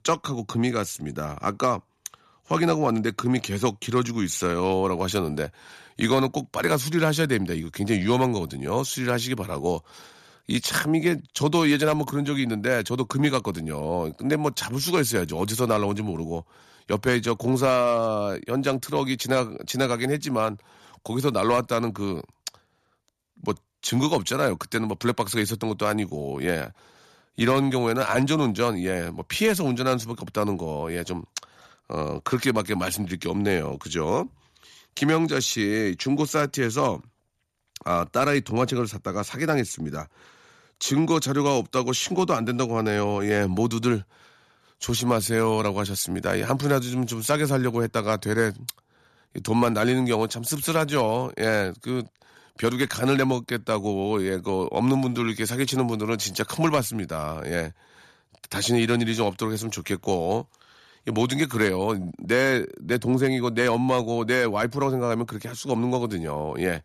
금이 갔습니다. 아까, 확인하고 왔는데 금이 계속 길어지고 있어요. 라고 하셨는데, 이거는 꼭 빨리 가 수리를 하셔야 됩니다. 이거 굉장히 위험한 거거든요. 수리를 하시기 바라고. 이참 이게, 저도 예전에 한번 그런 적이 있는데, 저도 금이 갔거든요. 근데 뭐 잡을 수가 있어야죠. 어디서 날아온지 모르고. 옆에 이 공사 현장 트럭이 지나, 지나가긴 했지만, 거기서 날아왔다는 그, 뭐 증거가 없잖아요. 그때는 뭐 블랙박스가 있었던 것도 아니고, 예. 이런 경우에는 안전운전, 예. 뭐 피해서 운전하는 수밖에 없다는 거, 예. 좀, 어 그렇게밖에 말씀드릴 게 없네요. 그죠? 김영자 씨 중고 사이트에서 아 딸아이 동화책을 샀다가 사기당했습니다. 증거 자료가 없다고 신고도 안 된다고 하네요. 예 모두들 조심하세요라고 하셨습니다. 한 푼이라도 좀좀 싸게 살려고 했다가 되레 돈만 날리는 경우 참 씁쓸하죠. 예그 벼룩에 간을 내먹겠다고 예그 없는 분들 이렇게 사기치는 분들은 진짜 큰물 받습니다. 예 다시는 이런 일이 좀 없도록 했으면 좋겠고. 모든 게 그래요. 내, 내 동생이고, 내 엄마고, 내 와이프라고 생각하면 그렇게 할 수가 없는 거거든요. 예.